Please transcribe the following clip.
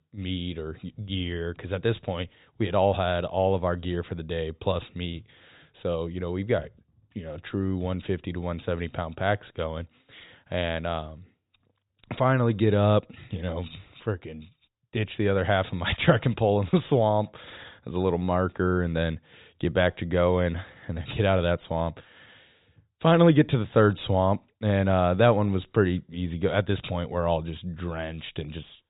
meat or gear. Cause at this point, we had all had all of our gear for the day plus meat. So, you know, we've got, you know, true 150 to 170 pound packs going and um, finally get up, you know, freaking. Ditch the other half of my truck and pole in the swamp as a little marker and then get back to going and then get out of that swamp. Finally get to the third swamp. And uh, that one was pretty easy go at this point we're all just drenched and just